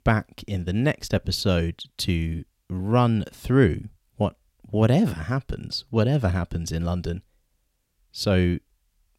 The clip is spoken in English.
back in the next episode to run through what whatever happens whatever happens in london so